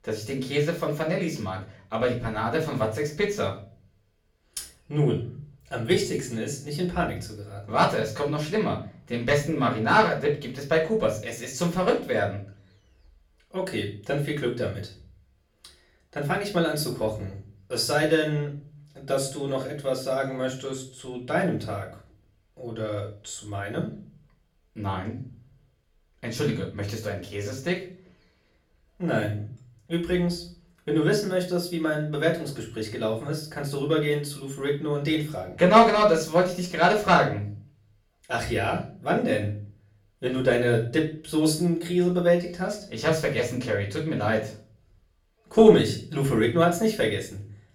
dass ich den Käse von Fanellis mag, aber die Panade von Watzeks Pizza. Nun, am wichtigsten ist, nicht in Panik zu geraten. Warte, es kommt noch schlimmer. Den besten Marinara-Dip gibt es bei Coopers. Es ist zum verrückt werden. Okay, dann viel Glück damit. Dann fange ich mal an zu kochen. Es sei denn, dass du noch etwas sagen möchtest zu deinem Tag oder zu meinem? Nein. Entschuldige, möchtest du einen Käsestick? Nein. Übrigens, wenn du wissen möchtest, wie mein Bewertungsgespräch gelaufen ist, kannst du rübergehen zu Rick nur und den fragen. Genau, genau, das wollte ich dich gerade fragen. Ach ja, wann denn? Wenn du deine dip krise bewältigt hast? Ich hab's vergessen, Carrie. Tut mir leid. Komisch, Lufo Rick nur hat's nicht vergessen.